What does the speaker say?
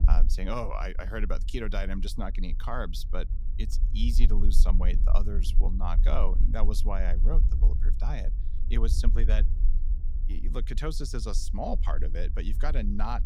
uh, saying oh I, I heard about the keto diet i'm just not going to eat carbs but it's easy to lose some weight, the others will not go. And that was why I wrote the bulletproof diet. It was simply that, look, ketosis is a small part of it, but you've got to not